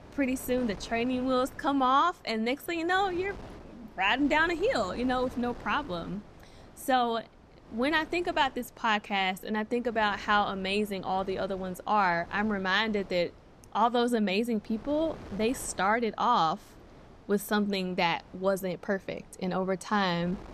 Pretty soon the training wheels come off, and next thing you know, you're riding down a hill, you know, with no problem. So when I think about this podcast and I think about how amazing all the other ones are, I'm reminded that. All those amazing people, they started off with something that wasn't perfect. And over time,